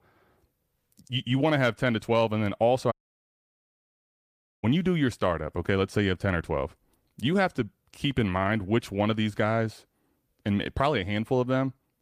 you, you want to have 10 to 12. And then also, when you do your startup, okay, let's say you have 10 or 12, you have to keep in mind which one of these guys, and probably a handful of them,